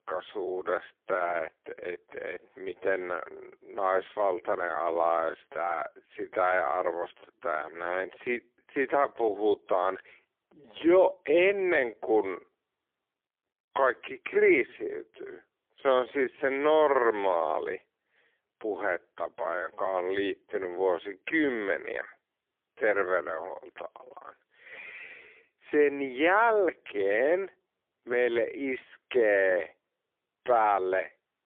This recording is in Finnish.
että et, et, miten naisvaltainen ala sitä, sitä ei arvosteta ja näin. Sitä puhutaan jo ennen kuin kaikki kriisiytyy. Se on siis se normaali puhetapa, joka on liittynyt vuosikymmeniä terveydenhuoltoalaan. Sen jälkeen meille iskee päälle